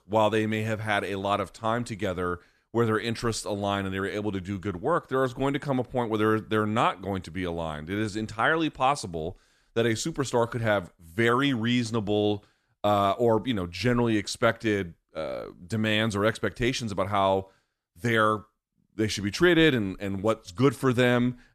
while they may have had a lot of time together where their interests align and they were able to do good work, there is going to come a point where they're they're not going to be aligned. It is entirely possible that a superstar could have very reasonable uh, or you know generally expected uh, demands or expectations about how they they should be treated and, and what's good for them.